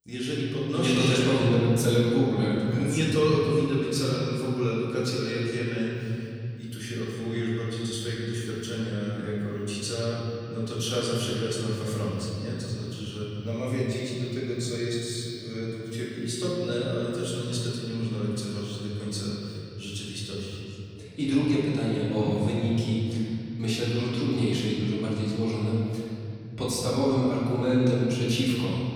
jeżeli podnosi Nie, to też się, powinno być celem w ogóle edukacji. Nie, to powinno być celem w ogóle edukacji, ale jak wiemy, i tu się odwołuję już bardziej do swojego doświadczenia jako rodzica, no to trzeba zawsze grać na dwa fronty, nie? To znaczy, że namawiać dzieci do tego, co jest według ciebie istotne, ale też no niestety nie można lekceważyć do końca rzeczywistości. I drugie pytanie mhm. o wyniki... Myślę, dużo trudniejsze i dużo bardziej złożone. Podstawowym argumentem przeciwko